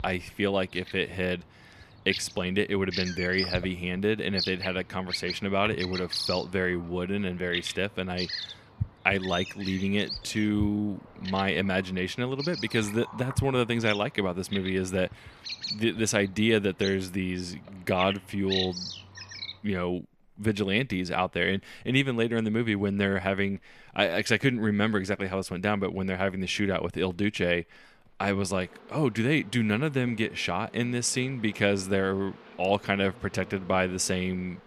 I feel like if it had explained it, it would have been very heavy handed, and if they'd had a conversation about it, it would have felt very wooden and very stiff. And I I like leaving it to my imagination a little bit because th- that's one of the things I like about this movie is that th- this idea that there's these god fueled you know. Vigilantes out there, and and even later in the movie when they're having, because I, I couldn't remember exactly how this went down, but when they're having the shootout with Il Duce, I was like, oh, do they? Do none of them get shot in this scene because they're all kind of protected by the same